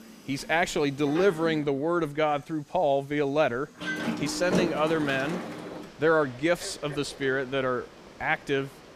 He's actually delivering the Word of God through Paul via letter. He's sending other men. There are gifts of the Spirit that are active.